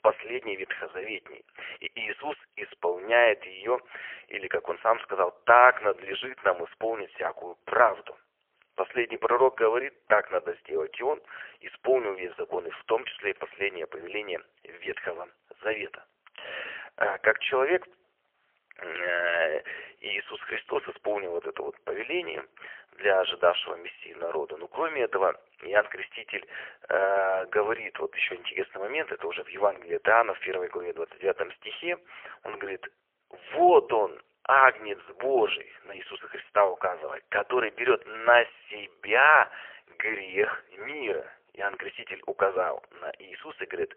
последней Ветхозаветней. И Иисус исполняет ее, или как он сам сказал, «так надлежит нам исполнить всякую правду». Последний пророк говорит, «так надо сделать», и он исполнил весь закон, и в том числе и последнее повеление Ветхого Завета как человек, Иисус Христос исполнил вот это вот повеление для ожидавшего Мессии народа. Но кроме этого, Иоанн Креститель говорит, вот еще интересный момент, это уже в Евангелии от Иоанна в первой главе 29 стихе, он говорит, вот он, Агнец Божий, на Иисуса Христа указывает, который берет на себя грех мира. Иоанн Креститель указал на Иисуса и говорит,